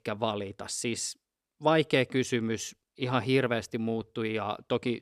valita? Siis vaikea kysymys, ihan hirveästi muuttui ja toki